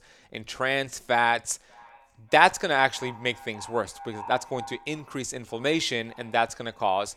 and trans fats, that's going to actually make things worse because that's going to increase inflammation and that's going to cause